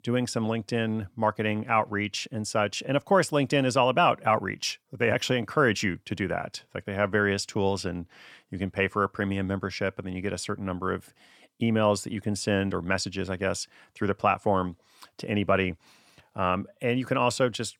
doing some LinkedIn marketing outreach and such. And of course, LinkedIn is all about outreach. They actually encourage you to do that. Like they have various tools, and you can pay for a premium membership, and then you get a certain number of Emails that you can send or messages, I guess, through the platform to anybody. Um, and you can also just